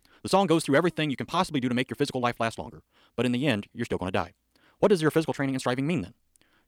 The song goes through everything you can possibly do to make your physical life last longer, but in the end, you're still gonna die. What does your physical training and striving mean then?